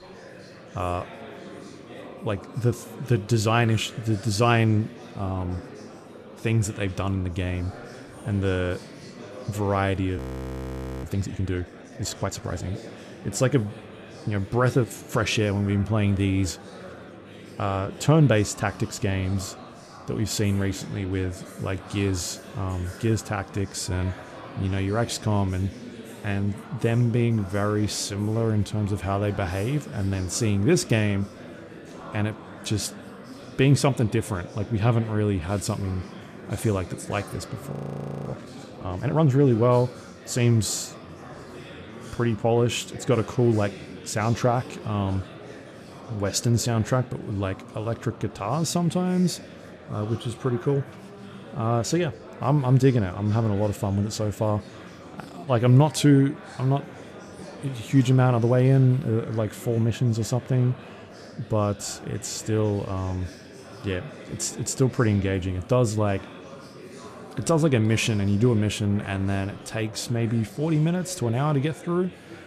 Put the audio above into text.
like the the designish the design um things that they've done in the game. And the variety of things that you can do is quite surprising. It's like a you know breath of fresh air when we've been playing these uh, turn-based tactics games that we've seen recently with like Gears, um, Gears Tactics and you know your XCOM and, and them being very similar in terms of how they behave and then seeing this game and it just being something different. Like we haven't really had something I feel like that's like this before. Um, and it runs really well seems pretty polished it's got a cool like soundtrack um western soundtrack but with like electric guitars sometimes uh, which is pretty cool uh so yeah i'm i'm digging it i'm having a lot of fun with it so far uh, like i'm not too i'm not a huge amount of the way in uh, like four missions or something but it's still um yeah it's it's still pretty engaging it does like it does like a mission and you do a mission and then it takes maybe 40 minutes to an hour to get through